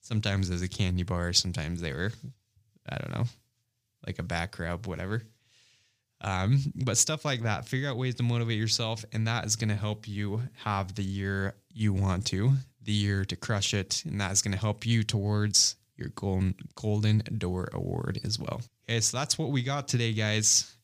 Sometimes it was a candy bar, sometimes they were, I don't know, like a back rub, whatever. Um, but stuff like that figure out ways to motivate yourself and that is going to help you have the year you want to the year to crush it and that is going to help you towards your golden golden door award as well okay so that's what we got today guys